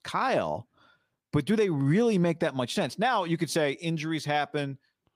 Kyle, but do they really make that much sense? Now you could say injuries happen.